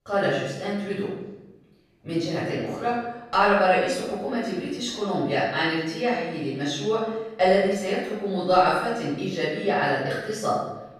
قال جوستين ترودو. من جهة أخرى، اعرب رئيس حكومه بريتش كولومبيا عن ارتياحه للمشروع الذي سيترك مضاعفات ايجابيه على الاقتصاد